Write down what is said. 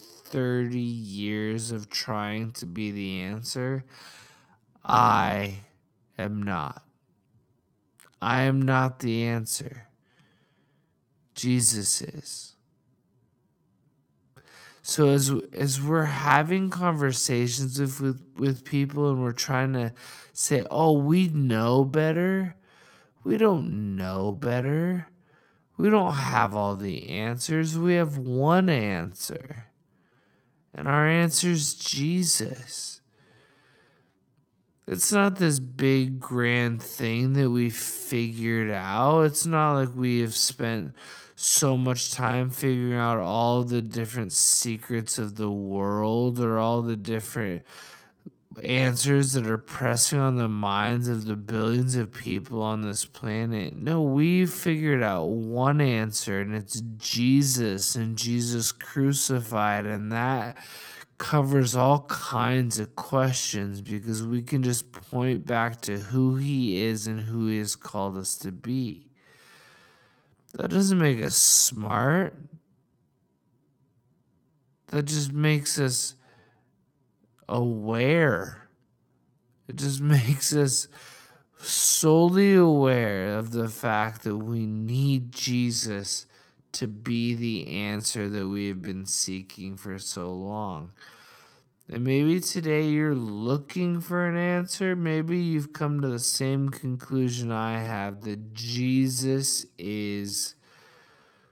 30 years of trying to be the answer, I am not. I am not the answer. Jesus is. So, as, as we're having conversations with, with people and we're trying to say, oh, we know better, we don't know better, we don't have all the answers. We have one answer, and our answer is Jesus. It's not this big grand thing that we figured out. It's not like we have spent so much time figuring out all the different secrets of the world or all the different answers that are pressing on the minds of the billions of people on this planet. No, we figured out one answer and it's Jesus and Jesus crucified. And that covers all kinds of questions because we can just point back to who he is and who he has called us to be. That doesn't make us smart. That just makes us aware. It just makes us. Solely aware of the fact that we need Jesus to be the answer that we have been seeking for so long. And maybe today you're looking for an answer. Maybe you've come to the same conclusion I have that Jesus is